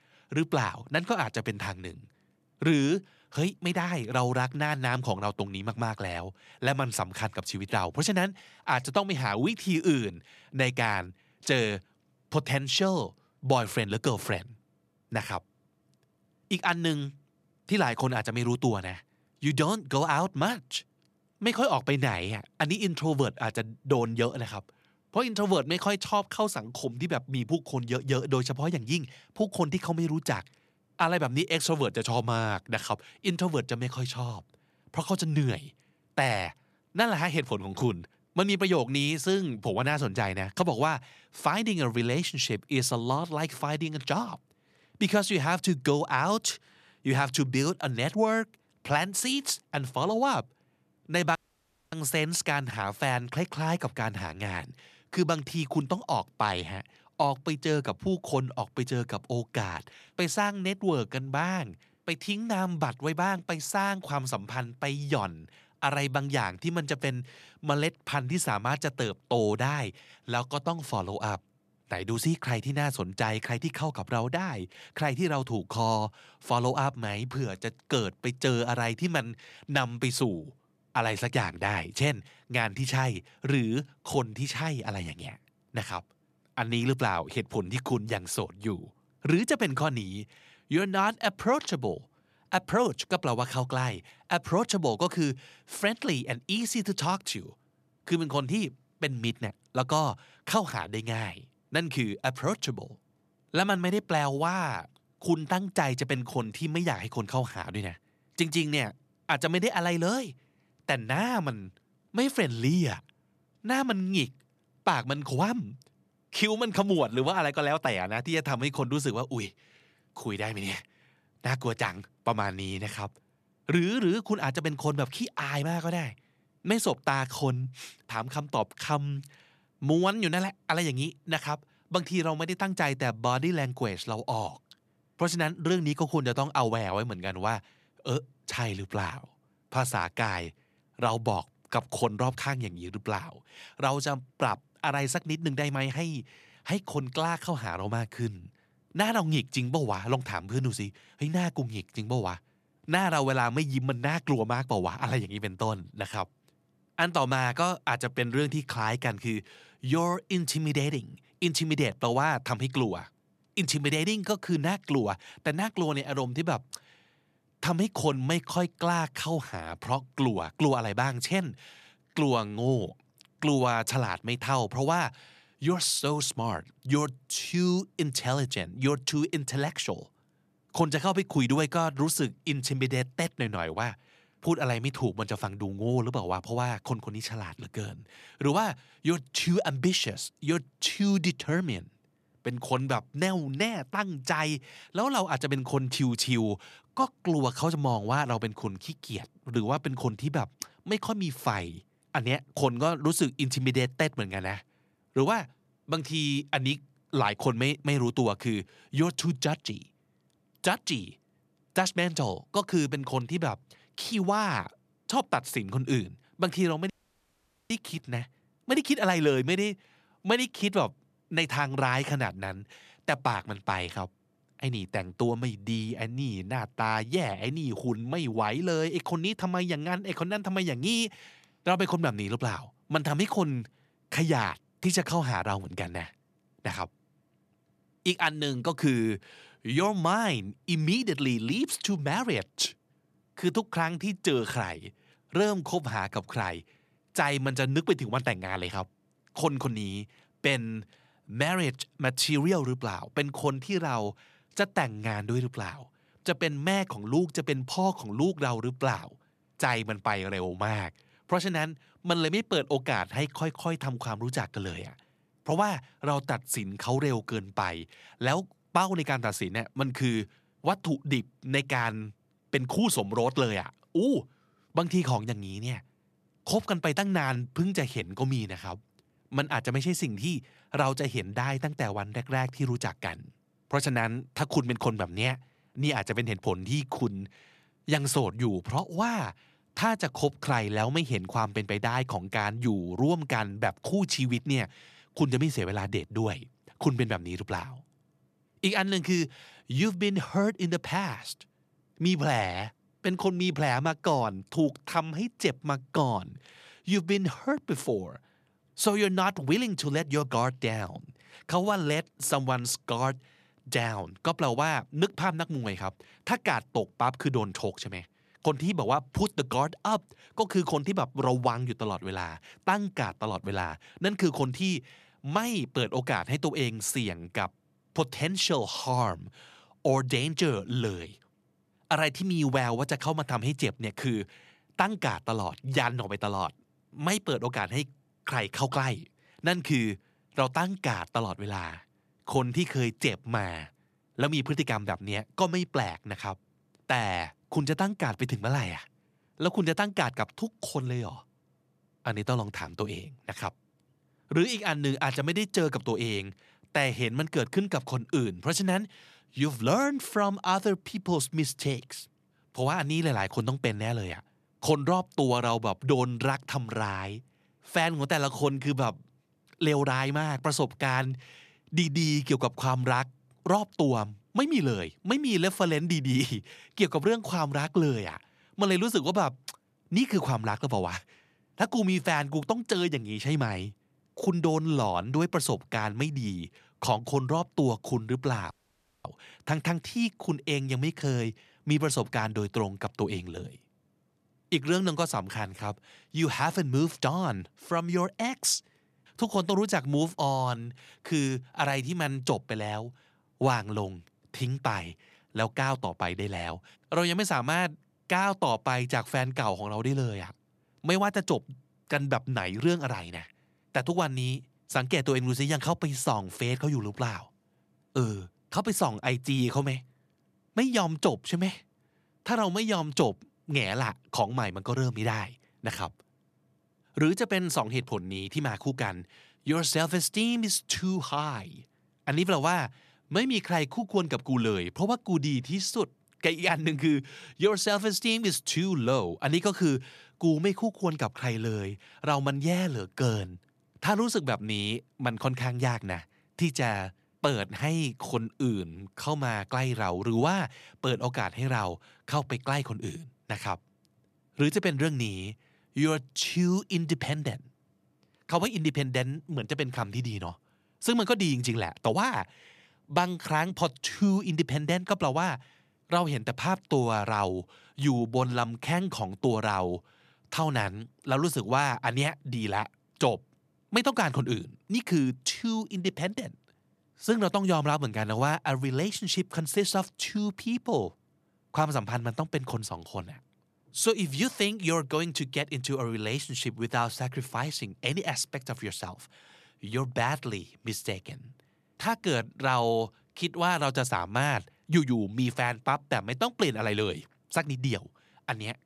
หรือเปล่านั่นก็อาจจะเป็นทางหนึ่งหรือเฮ้ยไม่ได้เรารักน่านน้าของเราตรงนี้มากๆแล้วและมันสําคัญกับชีวิตเราเพราะฉะนั้นอาจจะต้องไปหาวิธีอื่นในการเจอ potential boyfriend หรือ girlfriend นะครับอีกอันหนึ่งที่หลายคนอาจจะไม่รู้ตัวนะ you don't go out much ไม่ค่อยออกไปไหนอันนี้ introvert อาจจะโดนเยอะนะครับเพราะ introvert ไม่ค่อยชอบเข้าสังคมที่แบบมีผู้คนเยอะๆโดยเฉพาะอย่างยิ่งผู้คนที่เขาไม่รู้จักอะไรแบบนี้ extrovert จะชอบมากนะครับ introvert จะไม่ค่อยชอบเพราะเขาจะเหนื่อยแต่นั่นแหละฮะเหตุผลของคุณมันมีประโยคนี้ซึ่งผมว่าน่าสนใจนะเขาบอกว่า finding a relationship is a lot like finding a job because you have to o o out, you have to build a network, plant seeds, and follow up. ในบางเนสนการหาแฟนคล้ายๆกับการหางานคือบางทีคุณต้องออกไปฮะออกไปเจอกับผู้คนออกไปเจอกับโอกาสไปสร้างเน็ตเว่ร์กันบ้างไปทิ้งนามบัตรไว้บ้างไปสร้างความสัมพันธ์ไปหย่อนอะไรบางอย่างที่มันจะเป็นเมล็ดพันธุ์ที่สามารถจะเติบโตได้แล้วก็ต้อง follow up แต่ดูซิใครที่น่าสนใจใครที่เข้ากับเราได้ใครที่เราถูกคอ follow up ไหมเผื่อจะเกิดไปเจออะไรที่มันนำไปสู่อะไรสักอย่างได้เช่นงานที่ใช่หรือคนที่ใช่อะไรอย่างเงี้ยนะครับอันนี้หรือเปล่าเหตุผลที่คุณยังโสดอยู่หรือจะเป็นข้อนี้ you're not approachable approach ก็แปลว่าเข้าใกล้ approachable ก็คือ friendly and easy to talk to คือเป็นคนที่เป็นมิตรเนี่ยแล้วก็เข้าหาได้ง่ายนั่นคือ approachable และมันไม่ได้แปลว่าคุณตั้งใจจะเป็นคนที่ไม่อยากให้คนเข้าหาด้วยนะจริงๆเนี่ยอาจจะไม่ได้อะไรเลยแต่หน้ามันไม่ friendly หน้ามันหงิกปากมันคว่ำคิ้วมันขมวดหรือว่าอะไรก็แล้วแต่นะที่จะทำให้คนรู้สึกว่าอุ้ยคุยได้ไหมเนี่ยน่ากลัวจังประมาณนี้นะครับหรือหรือคุณอาจจะเป็นคนแบบขี้อายมากก็ได้ไม่สบตาคนถามคำตอบคำม้วนอยู่นั่นแหละอะไรอย่างนี้นะครับบางทีเราไม่ได้ตั้งใจแต่บอดี้แลงกวเราออกเพราะฉะนั้นเรื่องนี้ก็คุณจะต้องเอาแวไว้เหมือนกันว่าเออใช่หรือเปล่าภาษากายเราบอกกับคนรอบข้างอย่างนี้หรือเปล่าเราจะปรับอะไรสักนิดนึงได้ไหมให,ให้ให้คนกล้าเข้าหาเรามากขึ้นหน้าเราหงุ่กจริงเปล่าวะลองถามเพื่อนดูสิเฮ้หน้ากุหงจริงเปล่าวะหน้าเราเวลาไม่ยิ้มมันน่ากลัวมากเป่าวะอะไรอย่างนี้เป็นต้นนะครับอันต่อมาก็อาจจะเป็นเรื่องที่คล้ายกันคือ you're intimidating intimidate แปลว่าทำให้กลัว intimidating ก็คือน่ากลัวแต่น่ากลัวในอารมณ์ที่แบบทำให้คนไม่ค่อยกล้าเข้าหาเพราะกลัวกลัวอะไรบ้างเช่นกลัวงโง่กลัวฉลาดไม่เท่าเพราะว่า you're so smart you're too intelligent you're too intellectual คนจะเข้าไปคุยด้วยก็รู้สึก intimidate d หน่อยๆว่าพูดอะไรไม่ถูกมันจะฟังดูงโง่หรือเปล่าวะเพราะว่าคนคนนี้ฉลาดเหลือเกินหรือว่า you're too ambitious you're too determined เป็นคนแบบแนว่วแน่ตั้งใจแล้วเราอาจจะเป็นคนทิวๆก็กลัวเขาจะมองว่าเราเป็นคนขี้เกียจหรือว่าเป็นคนที่แบบไม่ค่อยมีไฟอันเนี้ยคนก็รู้สึก intimidate d เหมือนกันนะหรือว่าบางทีอันนี้หลายคนไม่ไม่รู้ตัวคือ you're too judgey judgey j u d g mental ก็คือเป็นคนที่แบบคีดว่าชอบตัดสินคนอื่นบางทีเราไม่ได้คิดนะไม่ได้คิดอะไรเลยไม่ได้ไม่ได้คิดแบบในทางร้ายขนาดนั้นแต่ปากมันไปครับไอ้นี่แต่งตัวไม่ดีไอ้นี่หน้าตาแย่ไอ้นี่หุ่นไม่ไหวเลยไอคนนี้ทำไมอย่างนั้นไอคนนั้นทำไมอย่างนี้เราเป็นคนแบบนี้หรือเปล่ามันทำให้คนขยาดที่จะเข้าหาเราเหมือนกันนะนะครับอีกอันหนึ่งก็คือ your mind immediately leaps to marriage ค ือทุกครั้งที่เจอใครเริ่มคบหากับใครใจมันจะนึกไปถึงวันแต่งงานเลยครับคนคนนี้เป็น marriage material หรือเปล่าเป็นคนที่เราจะแต่งงานด้วยหรือเปล่าจะเป็นแม่ของลูกจะเป็นพ่อของลูกเราหรือเปล่าใจมันไปเร็วมากเพราะฉะนั้นมันเลยไม่เปิดโอกาสให้ค่อยๆทำความรู้จักกันเลยอ่ะเพราะว่าเราตัดสินเขาเร็วเกินไปแล้วเป้าในการตัดสินเนี่ยมันคือวัตถุดิบในการเป็นคู่สมรสเลยอ่ะอู้บางทีของอย่างนี้เนี่ยคบกันไปตั้งนานพึ่งจะเห็นก็มีนะครับมันอาจจะไม่ใช่สิ่งที่เราจะเห็นได้ตั้งแต่วันแรกๆที่รู้จักกันเพราะฉะนั้นถ้าคุณเป็นคนแบบเนี้ยนี่อาจจะเป็นเหตุผลที่คุณยังโสดอยู่เพราะว่าถ้าจะคบใครแล้วไม่เห็นความเป็นไปได้ของการอยู่ร่วมกันแบบคู่ชีวิตเนี่ยคุณจะไม่เสียเวลาเดทด้วยคุณเป็นแบบนี้หรือเปล่าอีกอันหนึ่งคือ you've been hurt in the past มีแผลเป็นคนมีแผลมาก่อนถูกทำให้เจ็บมาก่อน You've been hurt before so you're not willing to let your guard down เขาว่า let someone's guard down ก็แปลว่านึกภาพนักมวยครับถ้ากาดตกปั๊บคือโดนโชกใช่ไหมคนที่บอกว่า put the guard up ก็คือคนที่แบบระวังอยู่ตลอดเวลาตั้งการตลอดเวลานั่นคือคนที่ไม่เปิดโอกาสให้ตัวเองเสี่ยงกับ potential harm or danger เลยอะไรที่มีแววว่าจะเข้ามาทําให้เจ็บเนี่ยคือตั้งกาดตลอดยานออกไปตลอดไม่เปิดโอกาสให้ใครเข้าใกล้นั่นคือเราตั้งกาดตลอดเวลาคนที่เคยเจ็บมาแล้วมีพฤติกรรมแบบนี้ก็ไม่แปลกนะครับแต่คุณจะตั้งกาดไปถึงเมื่อไหร่อ่ะแล้วคุณจะตั้งกาดกับทุกคนเลยเหรออันนี้ต้องลองถามตัวเองนะครับหรืออีกอันหนึ่งอาจจะไม่ได้เจอกับตัวเองแต่เห็นมันเกิดขึ้นกับคนอื่นเพราะฉะนั้น you've learned from other people's mistakes เพราะว่าอันนี้หลายๆคนต้องเป็นแน่เลยอะคนรอบตัวเราแบบโดนรักทำร้ายแฟนของแต่ละคนคือแบบเลวร้ายมากประสบการณ์ดีๆเกี่ยวกับความรักรอบตัวมไม่มีเลยไม่มีเรฟเฟล็ดีๆเกี่ยวกับเรื่องความรักเลยอะมนเลยรู้สึกว่าแบบนี่คือความรักหรือเปล่าว,วะถ้ากูมีแฟนกูต้องเจออย่างงี้ใช่ไหมคุณโดนหลอนด้วยประสบการณ์ไม่ดีของคนรอบตัวคุณหรือเปล่าทาั้งๆที่คุณเองยังไม่เคยมีประสบการณ์โดยตรงกับตัวเองเลยอีกเรื่องหนึ่งก็สำคัญครับ you haven't moved on from your ex ทุกคนต้องรู้จัก move on คืออะไรที่มันจบไปแล้ววางลงทิ้งไปแล้วก้าวต่อไปได้แล้วเรายังไม่สามารถก้าวต่อไปจากแฟนเก่าของเราได้เลยอะไม่ว่าจะจบกันแบบไหนเรื่องอะไรนะแต่ทุกวันนี้สังเกตตัวเองดูซิยังเข้าไปส่องเฟซเขาอยู่หรือเปล่าเออเขาไปส่องไอจีเขาไหมไม่ยอมจบใช่ไหมถ้าเราไม่ยอมจบแง่ละของใหม่มันก็เริ่มไม่ได้นะครับหรือจะเป็นสองเหตุผลนี้ที่มาคู่กัน your self esteem is too high อันนี้แปลว่าไม่มีใครคู่ควรกับกูเลยเพราะว่ากูดีที่สุดกอีกอันหนึ่งคือ your self esteem is too low อันนี้ก็คือกูไม่คู่ควรกับใครเลยเรามันแย่เหลือเกินถ้ารู้สึกแบบนี้มันค่อนข้างยากนะที่จะเปิดให้คนอื่นเข้ามาใกล้เราหรือว่าเปิดโอกาสให้เราเข้าไปใกล้คนอื่นนะครับหรือจะเป็นเรื่องนี้ your e t o o independent คขาว่า independent เหมือนจะเป็นคำที่ดีเนาะซึ่งมันก็ดีจริงๆแหละแต่ว่าบางครั้งพอ t o o independent ก็แปลว่าเราเห็นแต่ภาพตัวเราอยู่บนลำแข้งของตัวเราเท่านั้นเรารู้สึกว่าอันเนี้ยดีละจบไม่ต้องการคนอื่นนี่คือ t o o independent ซึ่งเราต้องยอมรับเหมือนกันนะว่า a relationship consists of two people ความสัมพันธ์มันต้องเป็นคนสองคนะ so if you think you're going to get into a relationship without sacrificing any aspect of yourself you're badly mistaken ถ้าเกิดเราคิดว่าเราจะสามารถอยู่ๆมีแฟนปับ๊บแต่ไม่ต้องเปลี่ยนอะไรเลยสักนิดเดียวอันนี้เ